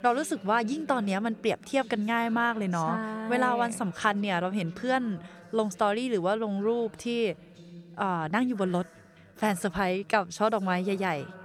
เรารู้สึกว่ายิ่งตอนนี้มันเปรียบเทียบกันง่ายมากเลยเนาะเวลาวันสําคัญเนี่ยเราเห็นเพื่อนลงสตอรี่หรือว่าลงรูปที่นั่งอยู่บนรถแฟนเซอร์ไพรส์กับช่อดอกไม้ใหญ่ๆ